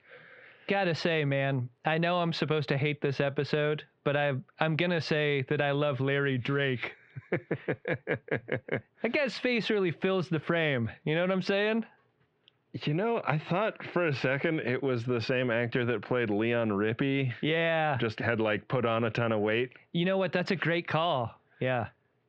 Gotta say, man, I know I'm supposed to hate this episode, but I I'm gonna say that I love Larry Drake. That guy's face really fills the frame. You know what I'm saying? You know, I thought for a second it was the same actor that played Leon Rippy. Yeah, just had like put on a ton of weight. You know what? That's a great call. Yeah,